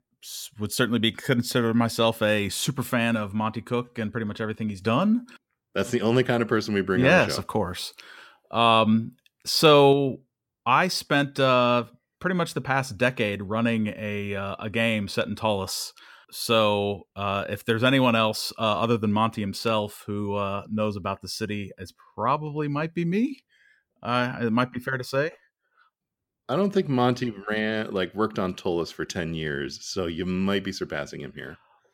s- would certainly be consider myself a super fan of Monty Cook and pretty much everything he's done. That's the only kind of person we bring. Yes, on the show. of course. Um, so I spent uh pretty much the past decade running a uh, a game set in Tallis. So uh, if there's anyone else uh, other than Monty himself who uh, knows about the city, as probably might be me. Uh, it might be fair to say, I don't think Monty ran like worked on Tolis for ten years. So you might be surpassing him here.